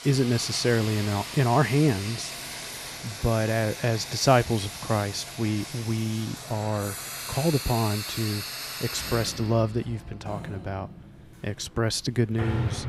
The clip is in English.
isn't necessarily in our, in our hands, but as, as disciples of Christ, we we are called upon to express the love that you've been talking about, express the good news,